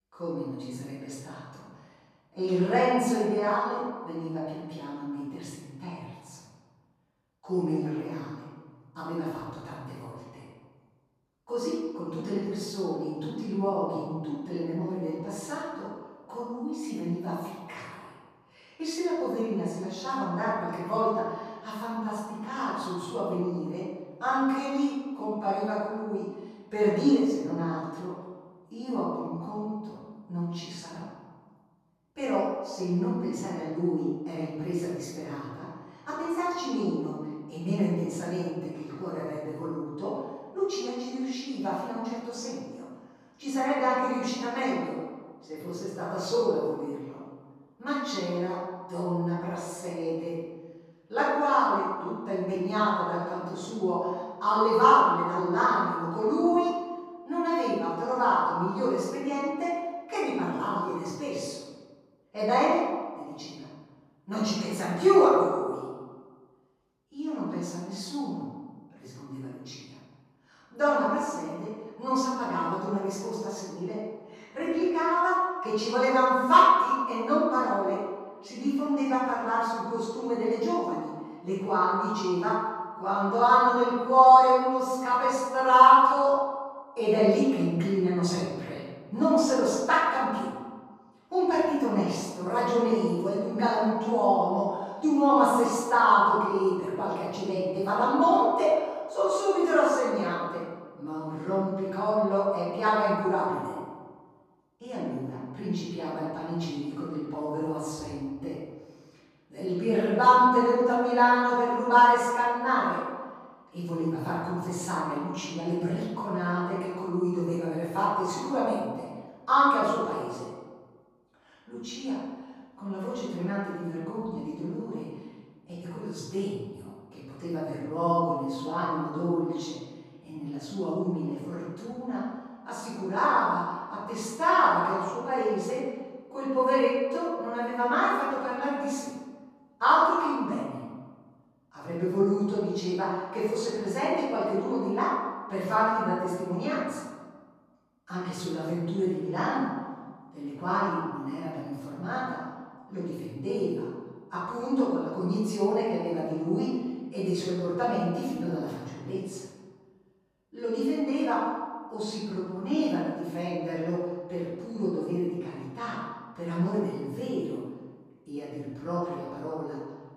come non ci sarebbe stato, e il renzo ideale veniva pian piano a mettersi in terzo, come il reale aveva fatto tante volte. Così, con tutte le persone, in tutti i luoghi, in tutte le memorie del passato, colui si veniva a ficcare. E se la poverina si lasciava andare qualche volta a fantasticar sul suo avvenire, anche lì compariva colui per dire, se non altro, io a buon conto non ci sarò. Però, se il non pensare a lui era impresa disperata, a pensarci meno e meno intensamente che il cuore avrebbe voluto, Lucia ci riusciva fino a un certo segno. Ci sarebbe anche riuscita meglio se fosse stata sola a volerlo. Ma c'era Donna Prassede, la quale, tutta impegnata dal canto suo, a levarle dall'animo colui, non aveva trovato migliore spediente che di parlargliene spesso. Ebbene, le diceva, non ci pensan più a colui. Io non penso a nessuno, rispondeva Lucia. Donna Prassede non s'appagava ad una risposta simile, replicava che ci volevano fatti e non parole. Si diffondeva a parlar sul costume delle giovani, le quali diceva: Quando hanno nel cuore uno scapestrato, ed è lì che inclinano sempre. Non se lo staccano più. Un partito onesto, ragionevole, d'un galantuomo, d'un uomo assestato che per qualche accidente va a monte, son subito rassegnate. Ma un rompicollo è piaga incurabile. E allora principiava il panegirico del povero assente. Del birbante venuto a Milano per rubare e scannare. E voleva far confessare a Lucia le bricconate che colui doveva aver fatte sicuramente anche al suo paese. Lucia, con la voce tremante di vergogna, di dolore e di quello sdegno che poteva aver luogo nel suo animo dolce e nella sua umile fortuna, assicurava, attestava che al suo paese quel poveretto non aveva mai fatto parlare di sé, altro che in bene. Avrebbe voluto, diceva, che fosse presente qualche duno di là per fargli da testimonianza. Anche sull'avventure di Milano delle quali non era ben informata lo difendeva appunto con la cognizione che aveva di lui e dei suoi portamenti fino dalla fanciullezza lo difendeva o si proponeva di difenderlo per puro dovere di carità per amore del vero e a dir proprio la parola